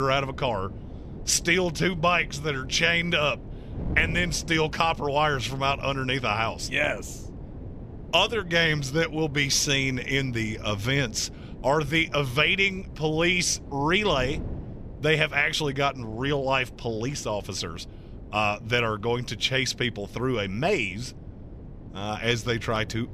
out of a car, steal two bikes that are chained up, and then steal copper wires from out underneath a house. Yes. Other games that will be seen in the events are the evading police relay. They have actually gotten real life police officers uh that are going to chase people through a maze uh as they try to